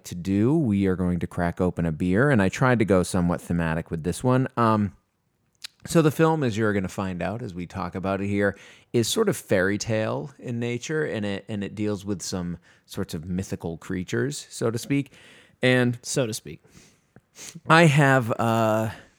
to do, we are going to crack open a beer, and I tried to go somewhat thematic with this one. Um, so the film, as you're going to find out as we talk about it here, is sort of fairy tale in nature, and it and it deals with some sorts of mythical creatures, so to speak, and so to speak. I have